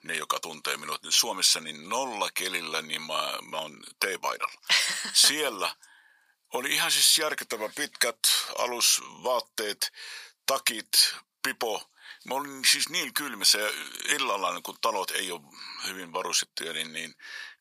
ne, joka tuntee minut Suomessa, niin nolla kelillä, niin mä, mä oon paidalla Siellä oli ihan siis järkyttävän pitkät alusvaatteet, takit, pipo. Mä olin siis niin kylmässä ja illalla, niin kun talot ei ole hyvin varustettuja, niin